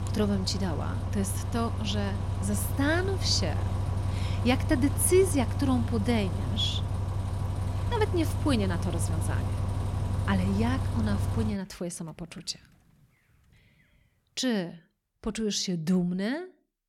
którą bym Ci dała, to jest to, że zastanów się, jak ta decyzja, którą podejmiesz, nawet nie wpłynie na to rozwiązanie, ale jak ona wpłynie na Twoje samopoczucie. Czy Poczujesz się dumny